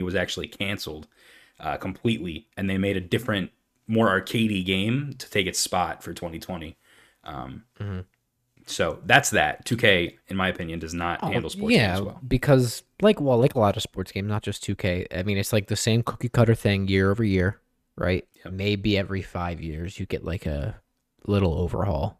was actually canceled uh, completely and they made a different. More arcadey game to take its spot for 2020. Um, mm-hmm. So that's that. 2K, in my opinion, does not oh, handle sports yeah, games as well because, like, well, like a lot of sports games, not just 2K. I mean, it's like the same cookie cutter thing year over year, right? Yep. Maybe every five years you get like a little overhaul